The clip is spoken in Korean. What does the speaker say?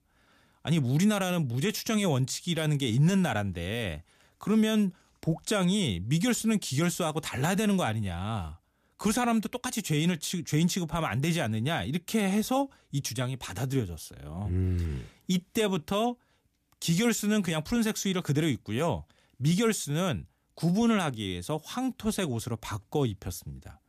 아니 우리나라는 무죄추정의 원칙이라는 게 있는 나란데 그러면 복장이 미결수는 기결수하고 달라야 되는 거 아니냐. 그 사람도 똑같이 죄인을 치, 죄인 취급하면 안 되지 않느냐 이렇게 해서 이 주장이 받아들여졌어요. 음. 이때부터 기결수는 그냥 푸른색 수의를 그대로 입고요, 미결수는 구분을 하기 위해서 황토색 옷으로 바꿔 입혔습니다.